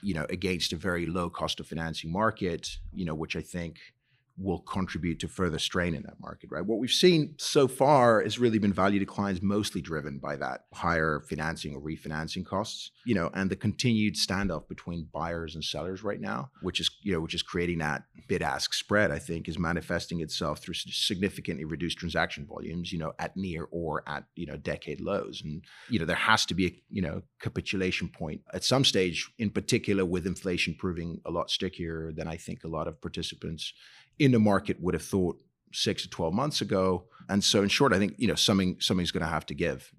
you know against a very low cost of financing market you know which i think Will contribute to further strain in that market, right? What we've seen so far has really been value declines, mostly driven by that higher financing or refinancing costs, you know, and the continued standoff between buyers and sellers right now, which is, you know, which is creating that bid ask spread, I think, is manifesting itself through significantly reduced transaction volumes, you know, at near or at, you know, decade lows. And, you know, there has to be a, you know, capitulation point at some stage, in particular with inflation proving a lot stickier than I think a lot of participants. In the market would have thought six or twelve months ago. And so in short, I think you know, something something's gonna have to give.